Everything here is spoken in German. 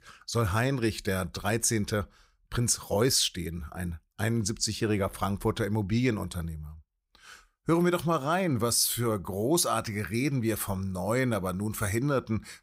soll Heinrich der 13. Prinz Reuß stehen, ein 71-jähriger Frankfurter Immobilienunternehmer. Hören wir doch mal rein, was für großartige Reden wir vom neuen, aber nun verhinderten,